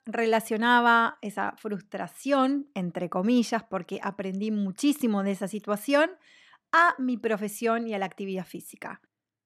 relacionaba esa frustración, entre comillas, porque aprendí muchísimo de esa situación, a mi profesión y a la actividad física.